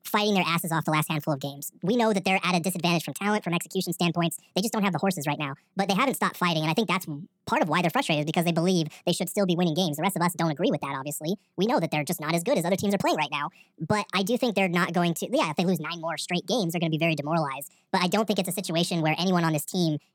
fighting their asses off the last handful of games. We know that they're at a disadvantage from talent, from execution standpoints. They just don't have the horses right now, but they haven't stopped fighting and I think that's part of why they're frustrated because they believe they should still be winning games. The rest of us don't agree with that obviously. We know that they're just not as good as other teams are playing right now, but I do think they're not going to yeah, if they lose 9 more straight games, they're going to be very demoralized. But I don't think it's a situation where anyone on this team